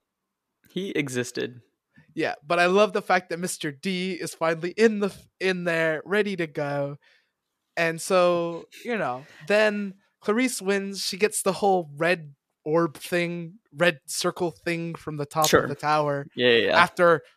he existed yeah but i love the fact that mr d is finally in the in there ready to go and so you know then clarice wins she gets the whole red orb thing red circle thing from the top sure. of the tower yeah, yeah yeah after